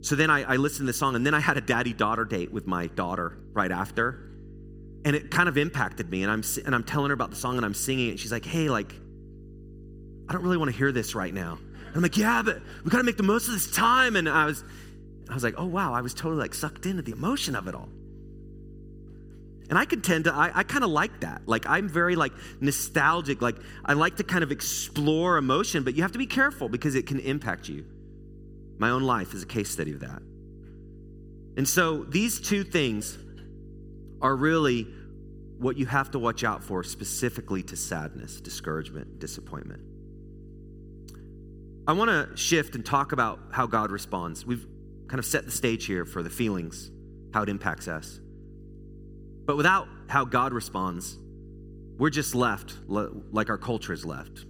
so then i, I listened to the song and then i had a daddy-daughter date with my daughter right after and it kind of impacted me and i'm, and I'm telling her about the song and i'm singing it, and she's like hey like i don't really want to hear this right now and i'm like yeah but we gotta make the most of this time and i was i was like oh wow i was totally like sucked into the emotion of it all and I can tend to, I, I kind of like that. Like, I'm very, like, nostalgic. Like, I like to kind of explore emotion, but you have to be careful because it can impact you. My own life is a case study of that. And so these two things are really what you have to watch out for specifically to sadness, discouragement, disappointment. I want to shift and talk about how God responds. We've kind of set the stage here for the feelings, how it impacts us but without how god responds we're just left like our culture is left